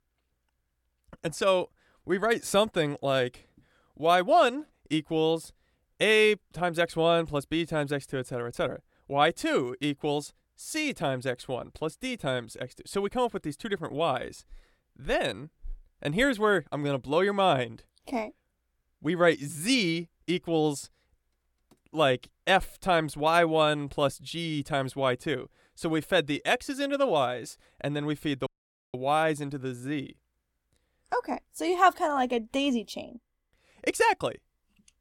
And so we write something like y1 equals a times x1 plus b times x2, et cetera, et cetera. y2 equals c times x1 plus d times x2. So we come up with these two different y's then and here's where i'm going to blow your mind okay we write z equals like f times y1 plus g times y2 so we fed the x's into the y's and then we feed the y's into the z okay so you have kind of like a daisy chain exactly